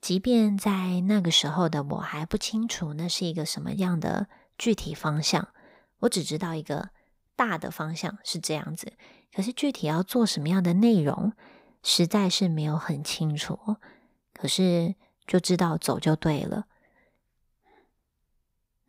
即便在那个时候的我还不清楚那是一个什么样的具体方向，我只知道一个大的方向是这样子。可是具体要做什么样的内容，实在是没有很清楚。可是就知道走就对了。